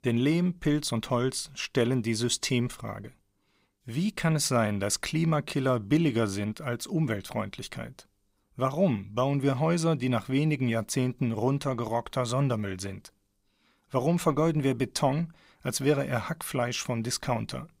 Denn Lehm, Pilz und Holz stellen die Systemfrage. Wie kann es sein, dass Klimakiller billiger sind als Umweltfreundlichkeit? Warum bauen wir Häuser, die nach wenigen Jahrzehnten runtergerockter Sondermüll sind? Warum vergeuden wir Beton, als wäre er Hackfleisch von Discounter?